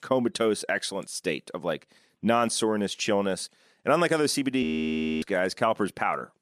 comatose excellent state of like non soreness, chillness. And unlike other C B D oils, guys, caliper's powder.